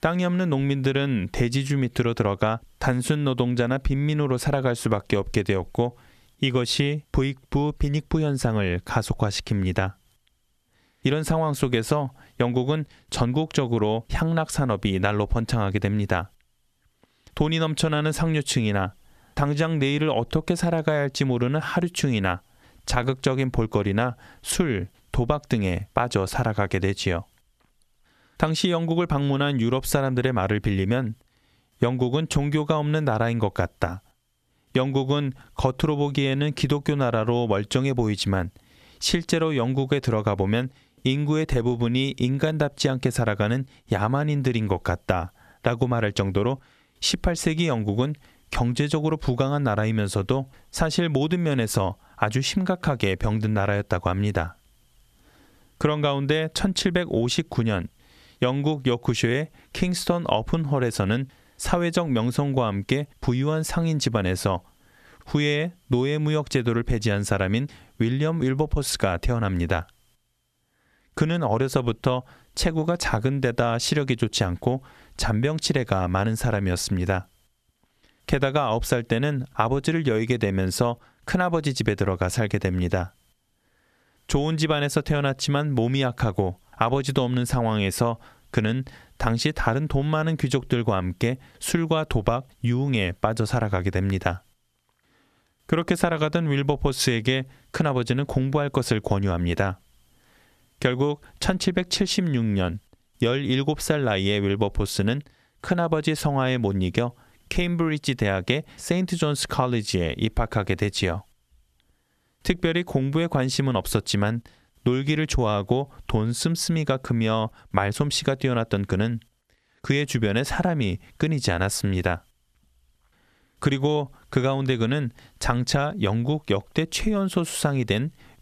없는 농민들은 대지주 밑으로 들어가 단순 노동자나 빈민으로 살아갈 수밖에 없게 되었고 이것이 부익부 빈익부 현상을 가속화시킵니다. 이런 상황 속에서 영국은 전국적으로 향락산업이 날로 번창하게 됩니다. 돈이 넘쳐나는 상류층이나 당장 내일을 어떻게 살아가야 할지 모르는 하루충이나 자극적인 볼거리나 술, 도박 등에 빠져 살아가게 되지요. 당시 영국을 방문한 유럽 사람들의 말을 빌리면 영국은 종교가 없는 나라인 것 같다. 영국은 겉으로 보기에는 기독교 나라로 멀쩡해 보이지만 실제로 영국에 들어가 보면 인구의 대부분이 인간답지 않게 살아가는 야만인들인 것 같다라고 말할 정도로 18세기 영국은 경제적으로 부강한 나라이면서도 사실 모든 면에서 아주 심각하게 병든 나라였다고 합니다. 그런 가운데 1759년 영국 여쿠쇼의 킹스턴 어픈홀에서는 사회적 명성과 함께 부유한 상인 집안에서 후에 노예 무역 제도를 폐지한 사람인 윌리엄 윌버퍼스가 태어납니다. 그는 어려서부터 체구가 작은 데다 시력이 좋지 않고 잔병치레가 많은 사람이었습니다. 게다가 9살 때는 아버지를 여의게 되면서 큰아버지 집에 들어가 살게 됩니다. 좋은 집안에서 태어났지만 몸이 약하고 아버지도 없는 상황에서 그는 당시 다른 돈 많은 귀족들과 함께 술과 도박, 유흥에 빠져 살아가게 됩니다. 그렇게 살아가던 윌버포스에게 큰아버지는 공부할 것을 권유합니다. 결국 1776년 17살 나이의 윌버포스는 큰아버지 성화에 못 이겨 케임브리지 대학의 세인트 존스 컬리지에 입학하게 되지요. 특별히 공부에 관심은 없었지만 놀기를 좋아하고 돈 씀씀이가 크며 말솜씨가 뛰어났던 그는 그의 주변에 사람이 끊이지 않았습니다. 그리고 그 가운데 그는 장차 영국 역대 최연소 수상이 된